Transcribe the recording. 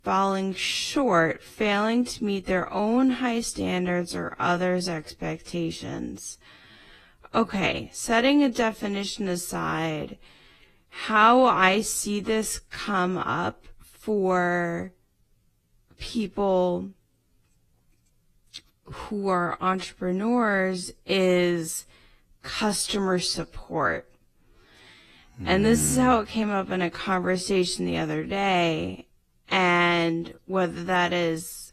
falling short, failing to meet their own high standards or others' expectations. Okay, setting a definition aside, how I see this come up for people who are entrepreneurs is customer support. Mm-hmm. And this is how it came up in a conversation the other day, and whether that is